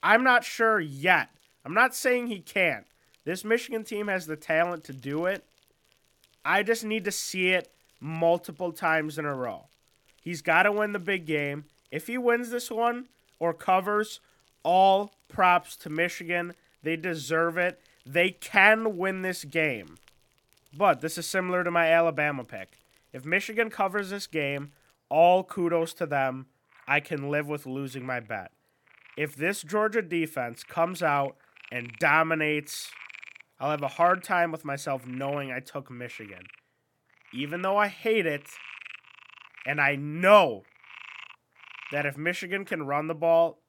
I'm not sure yet. I'm not saying he can't. This Michigan team has the talent to do it. I just need to see it multiple times in a row. He's got to win the big game if he wins this one or covers all props to Michigan, they deserve it. They can win this game, but this is similar to my Alabama pick. If Michigan covers this game, all kudos to them. I can live with losing my bet. If this Georgia defense comes out and dominates, I'll have a hard time with myself knowing I took Michigan. Even though I hate it, and I know that if Michigan can run the ball,